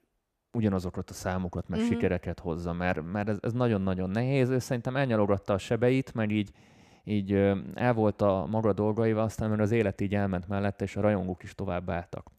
ugyanazokat a számokat, meg uh-huh. sikereket hozza, mert, mert ez, ez nagyon-nagyon nehéz. Ő szerintem elnyalogatta a sebeit, meg így így el volt a maga dolgaival, aztán mert az élet így elment mellette, és a rajongók is tovább álltak.